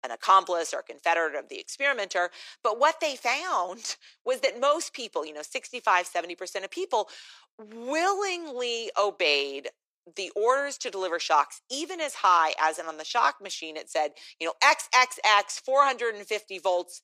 an accomplice or confederate of the experimenter but what they found was that most people you know 65 70% of people Willingly obeyed the orders to deliver shocks, even as high as on the shock machine, it said, you know, XXX, X, X, 450 volts,